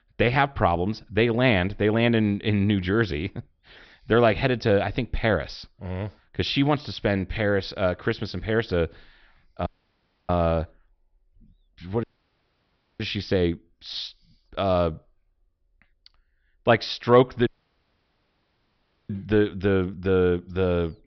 They have problems. They land. They land in in New Jersey. They're like headed to, I think, Paris because mm-hmm. she wants to spend Paris uh, Christmas in Paris to, uh, what does she say, uh. Like stroke the, the the the the